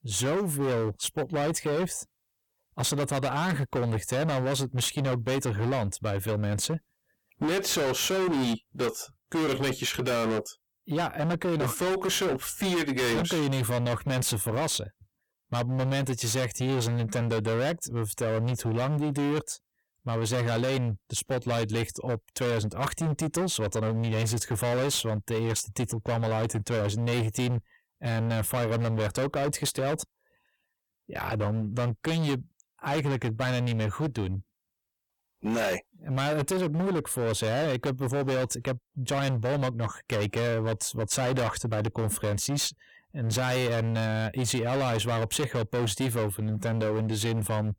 zoveel spotlight geeft. Als ze dat hadden aangekondigd, hè, dan was het misschien ook beter geland bij veel mensen. Net zoals Sony dat keurig netjes gedaan had. Ja, en dan kun je nog we focussen op vierde games. Dan kun je in ieder geval nog mensen verrassen. Maar op het moment dat je zegt: hier is een Nintendo Direct. We vertellen niet hoe lang die duurt. Maar we zeggen alleen: de spotlight ligt op 2018-titels. Wat dan ook niet eens het geval is. Want de eerste titel kwam al uit in 2019. En Fire Emblem werd ook uitgesteld. Ja, dan, dan kun je eigenlijk het bijna niet meer goed doen. Nee. Maar het is ook moeilijk voor ze. Hè? Ik heb bijvoorbeeld. Ik heb Giant Bomb ook nog gekeken. wat, wat zij dachten bij de conferenties. En zij en uh, Easy Allies waren op zich wel positief over Nintendo. in de zin van.